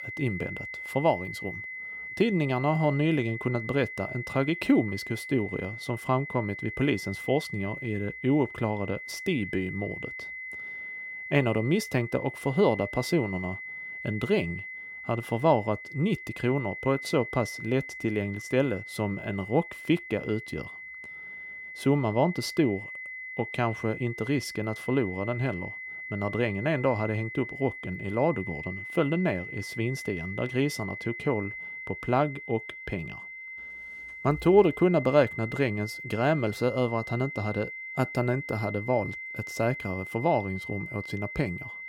ett inbändat förvaringsrum. Tidningarna har nyligen kunnat berätta en tragikomisk historia som framkommit vid polisens forskningar i det ouppklarade Stiby-mordet. En av de misstänkta och förhörda personerna, en dräng, hade förvarat 90 kronor på ett så pass lättillgängligt ställe som en rockficka utgör. Summan var inte stor och kanske inte risken att förlora den heller, men när drängen en dag hade hängt upp rocken i ladugården föll den ner i svinsten där grisarna tog kål på plagg och pengar. Man trodde kunna beräkna drängens grämelse över att han, inte hade, att han inte hade valt ett säkrare förvaringsrum åt sina pengar.